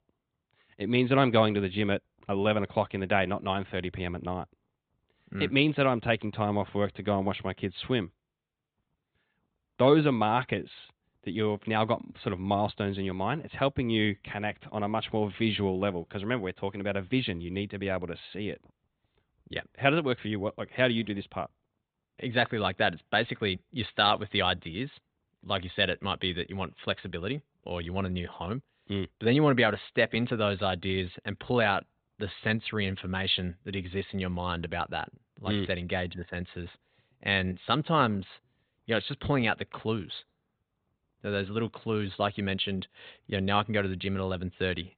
It means that I'm going to the gym at eleven o'clock in the day, not nine thirty pm. at night. Mm. It means that I'm taking time off work to go and watch my kids swim. Those are markers. That you've now got sort of milestones in your mind. It's helping you connect on a much more visual level. Because remember, we're talking about a vision. You need to be able to see it. Yeah. How does it work for you? What, like how do you do this part? Exactly like that. It's basically you start with the ideas. Like you said, it might be that you want flexibility or you want a new home. Mm. But then you want to be able to step into those ideas and pull out the sensory information that exists in your mind about that. Like mm. you said, engage the senses. And sometimes, you know, it's just pulling out the clues. So those little clues like you mentioned you know now i can go to the gym at